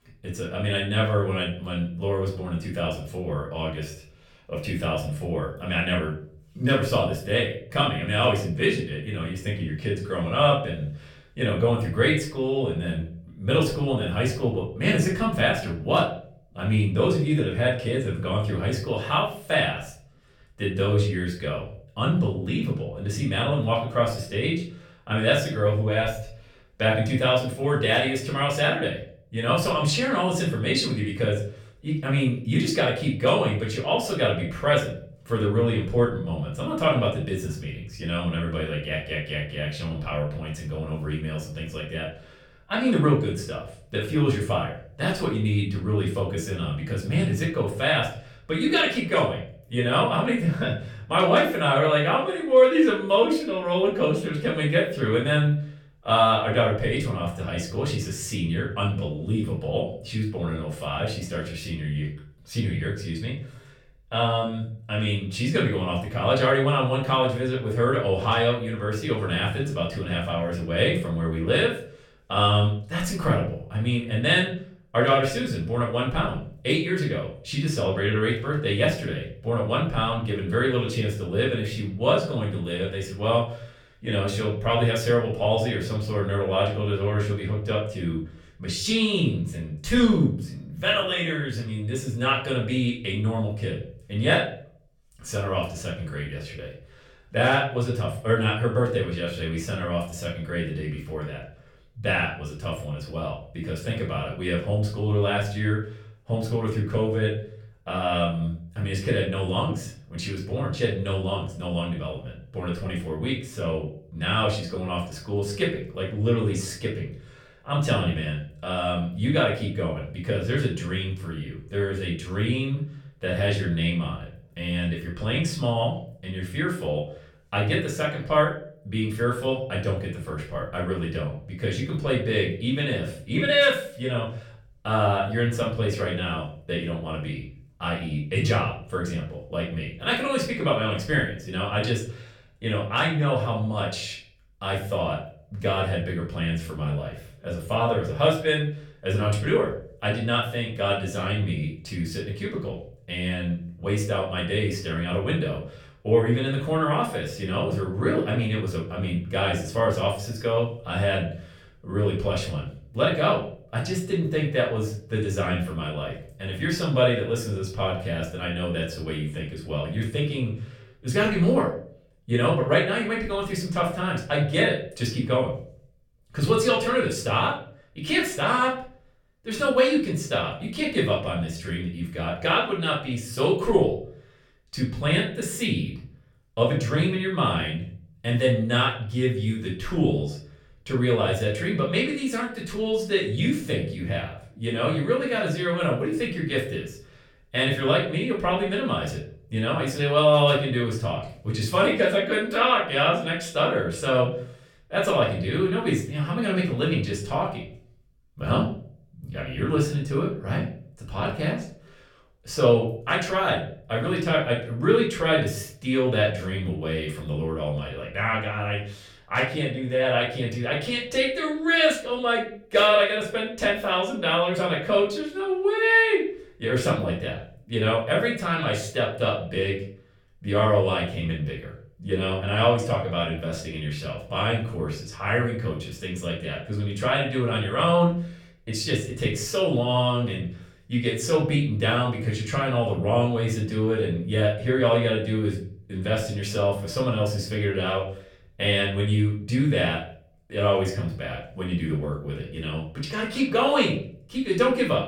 it's a, i mean i never when i when Laura was born in 2004 august of 2004 i mean i never never saw this day coming i mean i always envisioned it you know you think of your kids growing up and you know, going through grade school and then middle school and then high school. But man, has it come fast or what? I mean, those of you that have had kids that have gone through high school, how fast did those years go? Unbelievable. And to see Madeline walk across the stage, I mean, that's the girl who asked back in 2004 Daddy is Tomorrow Saturday. You know, so I'm sharing all this information with you because, I mean, you just got to keep going, but you also got to be present for the really important moments. I'm not talking about the business meetings, you know, when everybody's like yak yak yak yak showing PowerPoints and going over emails and things like that. I mean the real good stuff that fuels your fire. That's what you need to really focus in on because man, does it go fast, but you got to keep going, you know? How many th- my wife and I were like, how many more of these emotional roller coasters can we get through? And then uh, our daughter Paige went off to high school. She's a senior, unbelievable. She was born in 05. She starts her senior year senior year, excuse me. Um I mean, she's going to be going off to college. I already went on one college visit with her to Ohio University over in Athens, about two and a half hours away from where we live. Um, that's incredible. I mean, and then our daughter Susan, born at one pound, eight years ago. She just celebrated her eighth birthday yesterday. Born at one pound, given very little chance to live. And if she was going to live, they said, well, you know, she'll probably have cerebral palsy or some sort of neurological disorder. She'll be hooked up to machines and tubes and ventilators. I mean, this is not going to be a normal kid. And yet, Sent her off to second grade yesterday. That was a tough, or not her birthday was yesterday. We sent her off to second grade the day before that. That was a tough one as well because think about it. We have homeschooled her last year, homeschooled her through COVID. Um, I mean, this kid had no lungs when she was born. She had no lungs, no lung development. Born at 24 weeks, so now she's going off to school, skipping, like literally skipping. I'm telling you, man, um, you got to keep going because there's a dream for you. There is a dream that has your name on it. And if you're playing small and you're fearful, I get the second part being fearful. I don't get the first part. I really don't because you can play big even if, even if, you know, uh, you're in some place right now that you don't want to be, i.e., a job, for example, like me. And I can only speak about my own experience. You know, I just, you know, I know how much I thought God had bigger plans for my life as a father, as a husband, as an entrepreneur. I did not think God designed me to sit in a cubicle. And waste out my day staring out a window or even in the corner office. You know, it was a real, I mean, it was a, I mean, guys, as far as offices go, I had a really plush one. Let it go. I just didn't think that was the design for my life. And if you're somebody that listens to this podcast, and I know that's the way you think as well, you're thinking there's got to be more, you know, but right now you might be going through some tough times. I get it. Just keep going. Cause what's the alternative? Stop? You can't stop. There's no way you can stop. you can't give up on this dream that you've got. God would not be so cruel to plant the seed of a dream in your mind and then not give you the tools to realize that dream. but maybe these aren't the tools that you think you have. you know you really got to zero in on what do you think your gift is? And if you're like me, you'll probably minimize it. you know I used to say, well, all I can do is talk, which is funny because I couldn't talk. yeah, you know, I was an next stutter so that's all I can do. nobody's you know, how am I gonna make a living just talking? Well? I mean you're listening to it, right? It's a podcast. So, I tried. I really tried I really tried to steal that dream away from the Lord Almighty like, "No, nah, God, I I can't do that. I can't do that. I can't take the risk. Oh my god, I got to spend $10,000 on a coach. There's no way." Yeah, or something like that. You know, every time I stepped up big, the ROI came in bigger. You know, and I always talk about investing in yourself, buying courses, hiring coaches, things like that, because when you try to do it on your own, it's just, it takes so long and you get so beaten down because you're trying all the wrong ways to do it. And yet here, all you got to do is invest in yourself or someone else who's figured it out. And when you do that, it always comes back when you do the work with it, you know, but you got to keep going. Keep it. Don't give up.